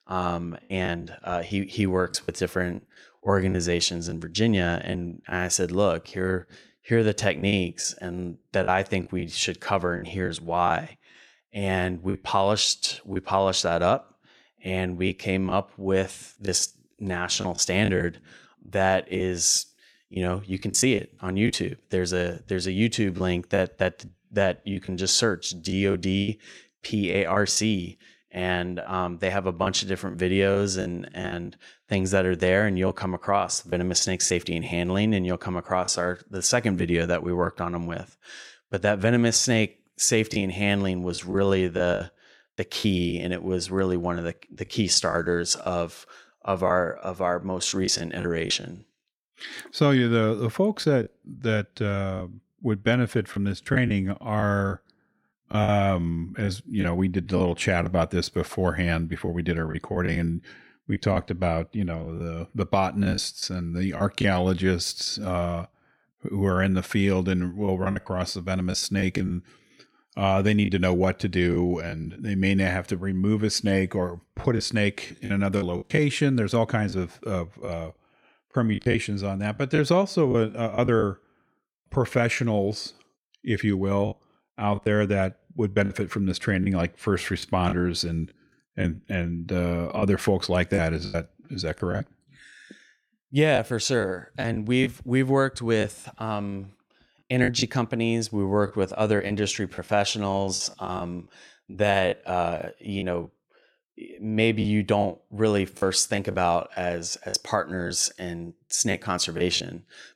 um, and uh, he, he works with different organizations in Virginia. And I said, "Look, here here are the techniques and that I think we should cover, and here's why." And we polished we polished that up, and we came up with this national standard that is you know you can see it on youtube there's a there's a youtube link that that that you can just search d-o-d-p-a-r-c and um, they have a bunch of different videos and and things that are there and you'll come across venomous snake safety and handling and you'll come across our the second video that we worked on them with but that venomous snake safety and handling was really the the key and it was really one of the the key starters of of our of our most recent iteration so yeah, the the folks that that uh, would benefit from this training are, um, as you know, we did a little chat about this beforehand before we did our recording, and we talked about you know the, the botanists and the archaeologists uh, who are in the field and will run across a venomous snake and uh, they need to know what to do, and they may not have to remove a snake or put a snake in another location. There's all kinds of of. Uh, Permutations on that, but there's also a, a, other professionals, if you will, out there that would benefit from this training, like first responders and and and uh, other folks like that. Is that is that correct? Yeah, for sure. And we've we've worked with um, energy companies. We work with other industry professionals um, that uh, you know maybe you don't really first think about as as partners in snake conservation